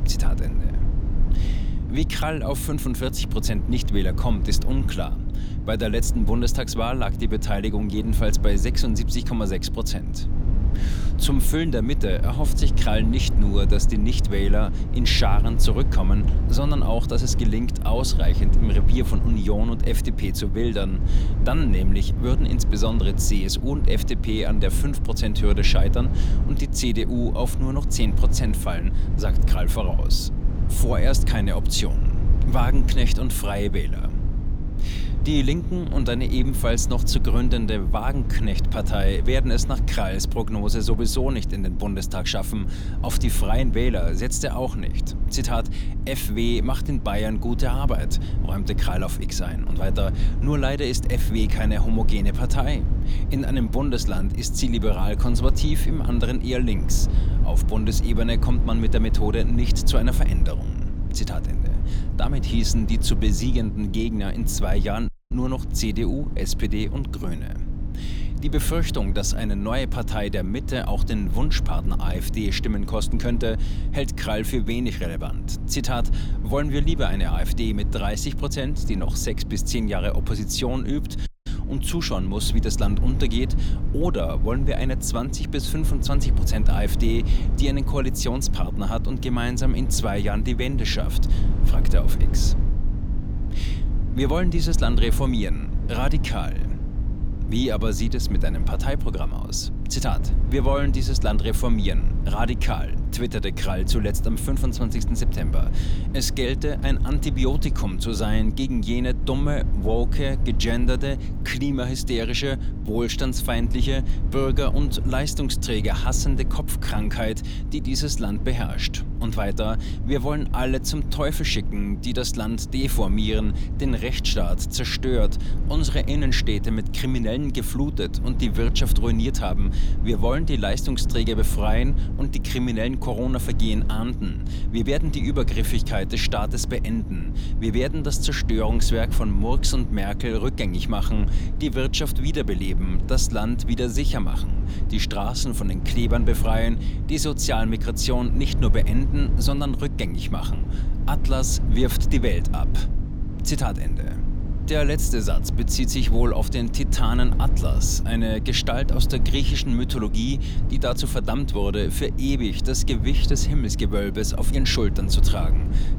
Zitat Ende. Wie Krall auf 45% Nichtwähler kommt, ist unklar. Bei der letzten Bundestagswahl lag die Beteiligung jedenfalls bei 76,6%. Zum Füllen der Mitte erhofft sich Krall nicht nur, dass die Nichtwähler in Scharen zurückkommen, sondern auch, dass es gelingt, ausreichend im Revier von Union und FDP zu wildern. Dann nämlich würden insbesondere CSU und FDP an der 5%-Hürde scheitern und die CDU auf nur noch 10% fallen, sagt Krall voraus. Vorerst keine Option. Wagenknecht und Freie Wähler. Die Linken und eine ebenfalls noch zu gründende Wagenknecht-Partei werden es nach Kreil's Prognose sowieso nicht in den Bundestag schaffen. Auf die freien Wähler setzt er auch nicht. Zitat: FW macht in Bayern gute Arbeit, räumte Kreil auf X ein. Und weiter: Nur leider ist FW keine homogene Partei. In einem Bundesland ist sie liberal-konservativ, im anderen eher links. Auf Bundesebene kommt man mit der Methode nicht zu einer Veränderung. Zitatende. Damit hießen die zu besiegenden Gegner in zwei Jahren nur noch CDU, SPD und Grüne. Die Befürchtung, dass eine neue Partei der Mitte auch den Wunschpartner AfD-Stimmen kosten könnte, hält Krall für wenig relevant. Zitat: Wollen wir lieber eine AfD mit 30 Prozent, die noch sechs bis zehn Jahre Opposition übt und zuschauen muss, wie das Land untergeht? Oder wollen wir eine 20 bis 25 Prozent AfD, die einen Koalitionspartner hat und gemeinsam in zwei Jahren die Wende schafft? fragt er auf X. Wir wollen dieses Land reformieren. Radikal. Wie aber sieht es mit einem Parteiprogramm aus? Zitat, wir wollen dieses Land reformieren. Radikal, twitterte Krall zuletzt am 25. September. Es gelte ein Antibiotikum zu sein gegen jene dumme, woke, gegenderte, klimahysterische, wohlstandsfeindliche, Bürger- und Leistungsträger-hassende Kopfkrankheit, die dieses Land beherrscht. Und weiter, wir wollen alle zum Teufel schicken, die das Land deformieren, den Rechtsstaat zerstört, unsere Innenstädte mit Kriminellen geflutet und die Wirtschaft ruiniert haben, wir wollen die Leistungsträger befreien und die kriminellen Corona-Vergehen ahnden. Wir werden die Übergriffigkeit des Staates beenden. Wir werden das Zerstörungswerk von Murks und Merkel rückgängig machen, die Wirtschaft wiederbeleben, das Land wieder sicher machen, die Straßen von den Klebern befreien, die Sozialmigration nicht nur beenden, sondern rückgängig machen. Atlas wirft die Welt ab. Zitatende. Der letzte Satz bezieht sich wohl auf den Titanen Atlas, eine Gestalt aus der griechischen Mythologie, die dazu verdammt wurde, für ewig das Gewicht des Himmelsgewölbes auf ihren Schultern zu tragen.